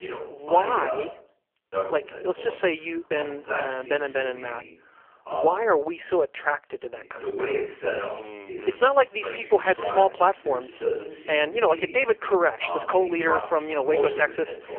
why, like, let's just say you Ben uh, Ben and Ben and Matt, why are we so attracted to that kind of power? Mm-hmm. It's not like these people had small platforms. And, you know, like a David Koresh, this cult leader from, you know, Waco, Texas,